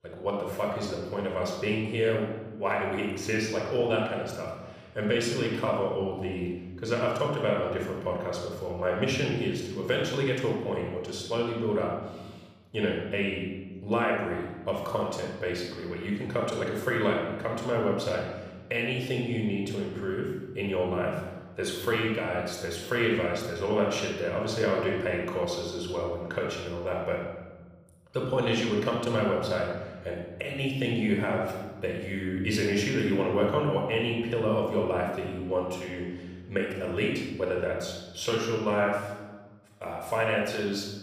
like what the fuck is the point of us being here? Why do we exist? Like all that kind of stuff. And basically cover all the, because I've talked about it on different podcasts before. My mission is to eventually get to a point or to slowly build up, you know, a library of content, basically, where you can come to like a free library. You come to my website, anything you need to improve in your life there's free guides there's free advice there's all that shit there obviously i'll do paid courses as well and coaching and all that but the point is you would come to my website and anything you have that you is an issue that you want to work on or any pillar of your life that you want to make elite whether that's social life uh, finances